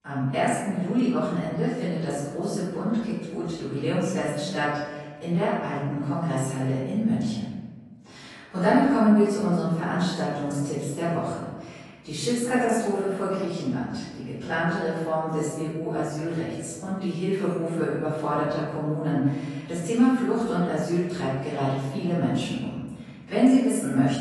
am 1. Juli Wochenende findet das große Bund kickt gut Jubiläumsfest statt in der alten Kongresshalle in München. Und damit kommen wir zu unseren Veranstaltungstipps der Woche. Die Schiffskatastrophe vor Griechenland, die geplante Reform des EU-Asylrechts und die Hilferufe überforderter Kommunen. Das Thema Flucht und Asyl treibt gerade viele Menschen um. Wenn Sie wissen